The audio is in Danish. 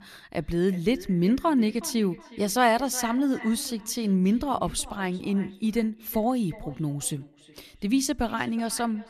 er blevet lidt mindre negative, ja, så er der samlet udsigt til en mindre opsparing end i den forrige prognose. Det viser beregninger, som